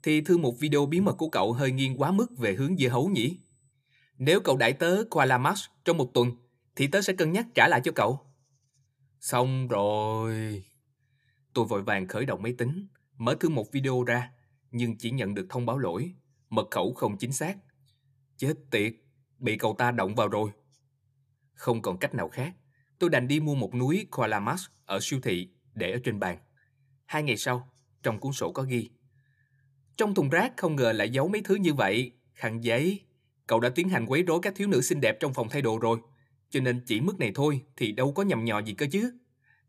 thì thư một video bí mật của cậu hơi nghiêng quá mức về hướng dưa hấu nhỉ. Nếu cậu đại tớ qua La trong một tuần, thì tớ sẽ cân nhắc trả lại cho cậu. Xong rồi. Tôi vội vàng khởi động máy tính, mở thư một video ra, nhưng chỉ nhận được thông báo lỗi, mật khẩu không chính xác. Chết tiệt, bị cậu ta động vào rồi. Không còn cách nào khác, tôi đành đi mua một núi la Mask ở siêu thị để ở trên bàn hai ngày sau trong cuốn sổ có ghi trong thùng rác không ngờ lại giấu mấy thứ như vậy khăn giấy cậu đã tiến hành quấy rối các thiếu nữ xinh đẹp trong phòng thay đồ rồi cho nên chỉ mức này thôi thì đâu có nhầm nhò gì cơ chứ